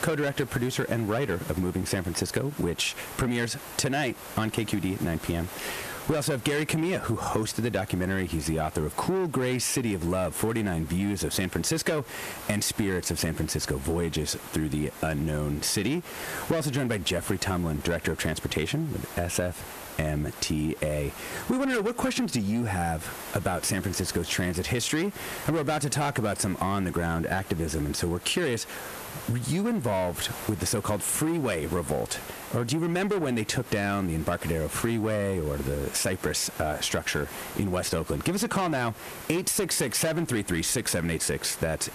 co-director producer and writer of moving san francisco which premieres tonight on KQD at 9 p.m we also have gary camilla who hosted the documentary he's the author of cool gray city of love 49 views of san francisco and spirits of san francisco voyages through the unknown city we're also joined by jeffrey tomlin director of transportation with sf MTA. We want to know what questions do you have about San Francisco's transit history and we're about to talk about some on the ground activism and so we're curious were you involved with the so-called freeway revolt? Or do you remember when they took down the Embarcadero Freeway or the Cypress uh, structure in West Oakland? Give us a call now, 866 733 6786. That's